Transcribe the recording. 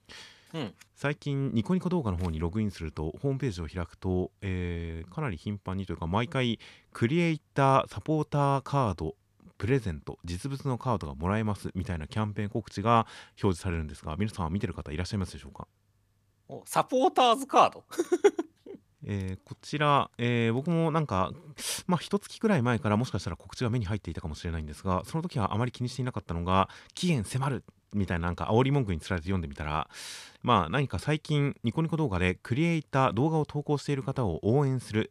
うん、最近ニコニコ動画の方にログインするとホームページを開くと、えー、かなり頻繁にというか毎回クリエイターサポーターカードプレゼント実物のカードがもらえますみたいなキャンペーン告知が表示されるんですが皆さんは見てる方いいらっししゃいますでしょうかおサポーターータズカード えーこちら、えー、僕もなんかまと、あ、つくらい前からもしかしたら告知が目に入っていたかもしれないんですがその時はあまり気にしていなかったのが「期限迫る」みたいななんか煽り文句につられて読んでみたら。まあ何か最近、ニコニコ動画でクリエイター、動画を投稿している方を応援する